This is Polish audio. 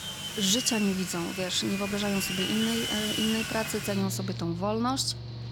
życia nie widzą, wiesz, nie wyobrażają sobie innej, innej pracy, cenią sobie tą wolność.